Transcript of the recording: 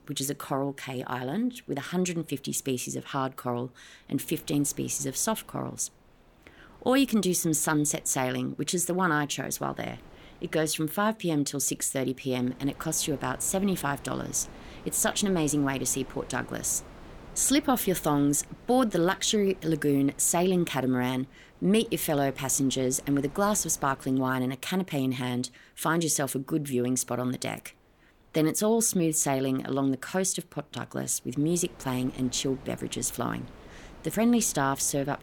which is a coral cay island with 150 species of hard coral and 15 species of soft corals. Or you can do some sunset sailing, which is the one I chose while there. It goes from 5pm till 6:30pm and it costs you about $75. It's such an amazing way to see Port Douglas. Slip off your thongs, board the luxury lagoon sailing catamaran, meet your fellow passengers and with a glass of sparkling wine and a canapé in hand, find yourself a good viewing spot on the deck. Then it's all smooth sailing along the coast of Port Douglas with music playing and chilled beverages flowing. The friendly staff serve up